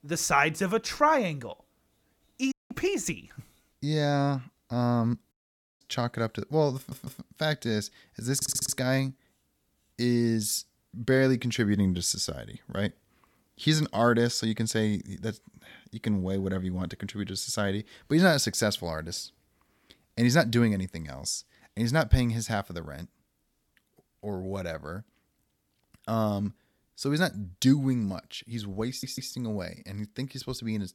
the sides of a triangle easy peasy yeah um, to chalk it up to well the f- fact is is this guy is barely contributing to society right he's an artist so you can say that you can weigh whatever you want to contribute to society but he's not a successful artist and he's not doing anything else and he's not paying his half of the rent or whatever um so he's not doing much he's wasting away and you think he's supposed to be in his